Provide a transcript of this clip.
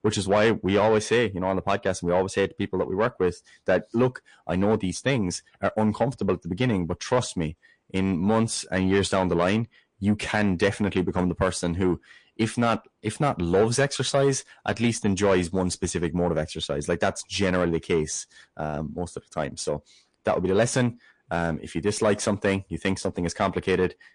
which is why we always say you know on the podcast and we always say it to people that we work with that look i know these things are uncomfortable at the beginning but trust me in months and years down the line you can definitely become the person who if not if not loves exercise at least enjoys one specific mode of exercise like that's generally the case um, most of the time so that would be the lesson um, if you dislike something, you think something is complicated,